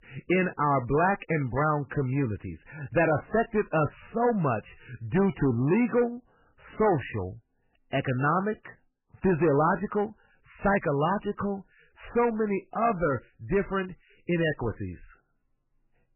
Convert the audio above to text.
in our black and brown communities that affected us so much due to legal, social, economic, physiological, psychological, so many other different inequities.